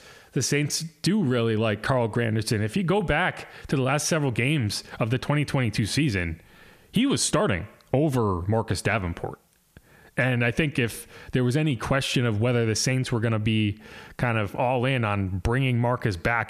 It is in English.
the Saints do really like Carl Granderson. If you go back to the last several games of the 2022 season, he was starting. Over Marcus Davenport, and I think if there was any question of whether the Saints were going to be kind of all in on bringing Marcus back,